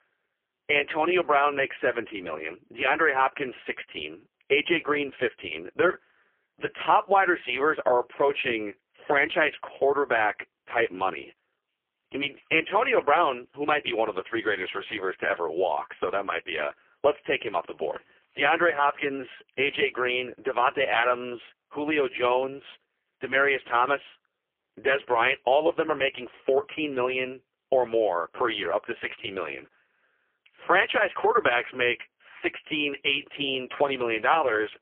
Antonio Brown makes 17 million, DeAndre Hopkins, 16, AJ Green, 15. They're, the top wide receivers are approaching franchise quarterback type money. I mean, Antonio Brown, who might be one of the three greatest receivers to ever walk, so that might be a let's take him off the board. DeAndre Hopkins, AJ Green, Devontae Adams, Julio Jones, Demarius Thomas. Des Bryant, all of them are making 14 million or more per mm-hmm. year up to 16 million. Franchise quarterbacks make 16, 18, 20 million